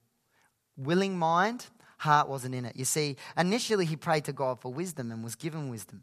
willing mind heart wasn't in it you see initially he prayed to god for wisdom and was given wisdom